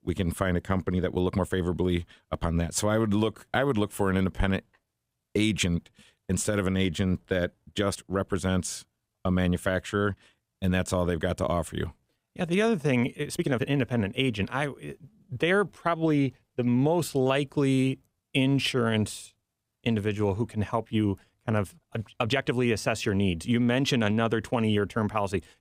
we can find a company that will look more favorably upon that so I would look I would look for an independent agent instead of an agent that just represents a manufacturer and that's all they've got to offer you yeah the other thing speaking of an independent agent I they're probably, the most likely insurance individual who can help you kind of ob- objectively assess your needs. You mentioned another 20 year term policy.